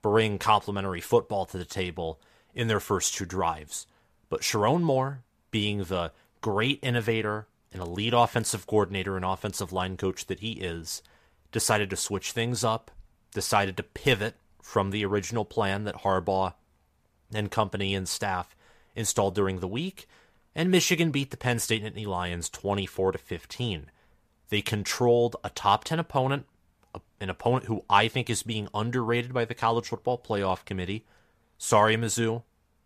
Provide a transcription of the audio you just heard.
bring complimentary football to the table in their first two drives. But Sharon Moore, being the Great innovator and elite offensive coordinator and offensive line coach that he is, decided to switch things up, decided to pivot from the original plan that Harbaugh and company and staff installed during the week, and Michigan beat the Penn State Nittany Lions 24 to 15. They controlled a top 10 opponent, a, an opponent who I think is being underrated by the college football playoff committee. Sorry, Mizzou.